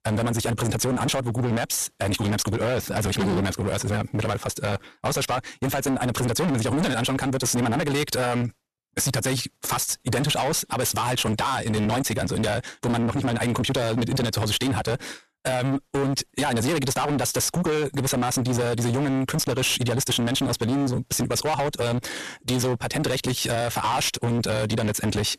wenn man sich eine Präsentation anschaut, wo Google Maps, äh nicht Google Maps, Google Earth, also ich meine mhm. Google Maps, Google Earth, das wäre ja mittlerweile fast äh, austauschbar. Jedenfalls in einer Präsentation, die man sich auch im Internet anschauen kann, wird es nebeneinander gelegt. Ähm, es sieht tatsächlich fast identisch aus, aber es war halt schon da in den 90ern, so in der, wo man noch nicht mal einen eigenen Computer mit Internet zu Hause stehen hatte. Ähm, und ja, in der Serie geht es darum, dass das Google gewissermaßen diese, diese jungen, künstlerisch-idealistischen Menschen aus Berlin so ein bisschen übers Ohr haut, ähm, die so patentrechtlich äh, verarscht und äh, die dann letztendlich